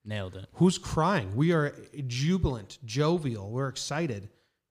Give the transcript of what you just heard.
Nailed it. Who's crying? We are jubilant, jovial. We're excited